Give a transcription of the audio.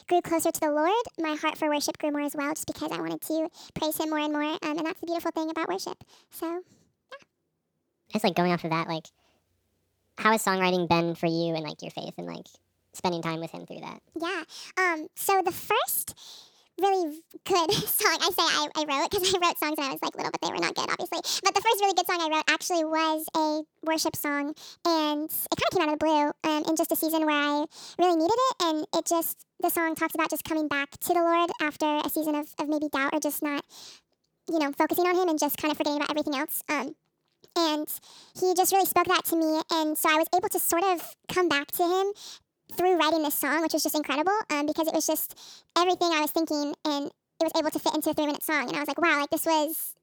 grew closer to the Lord, my heart for worship grew more as well, just because I wanted to praise Him more and more. Um, and that's the beautiful thing about worship. So. It's like going off of that like how has songwriting been for you and like your faith and like spending time with him through that yeah um so the first really good song i say i i wrote because i wrote songs and i was like little but they were not good obviously but the first really good song i wrote actually was a Worship song, and it kind of came out of the blue um, in just a season where I really needed it. And it just the song talks about just coming back to the Lord after a season of of maybe doubt or just not, you know, focusing on Him and just kind of forgetting about everything else. Um, and He just really spoke that to me, and so I was able to sort of come back to Him through writing this song which was just incredible um, because it was just everything i was thinking and it was able to fit into a three minute song and i was like wow like this was